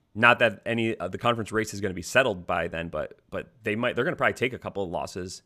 not that any of the conference race is going to be settled by then but but they might they're going to probably take a couple of losses